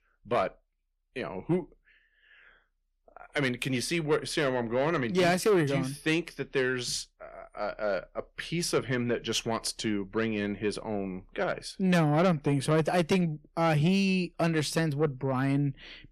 but you know who? I mean, can you see where, see where I'm going? I mean, yeah, do, I see where you're do going. Do you think that there's uh, a, a, a piece of him that just wants to bring in his own guys. No, I don't think so. I, th- I think uh, he understands what Brian